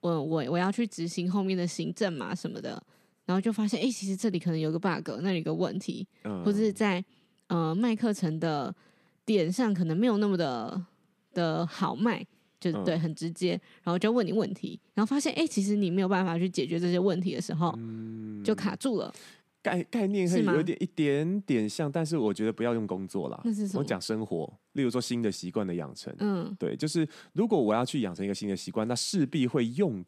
我我我要去执行后面的行政嘛什么的，然后就发现，哎，其实这里可能有个 bug，那有个问题，uh-huh. 或者在呃卖课程的点上可能没有那么的的好卖。就、嗯、对，很直接，然后就问你问题，然后发现哎，其实你没有办法去解决这些问题的时候，嗯、就卡住了。概概念是有点是一点点像，但是我觉得不要用工作了。我讲生活，例如说新的习惯的养成。嗯，对，就是如果我要去养成一个新的习惯，那势必会用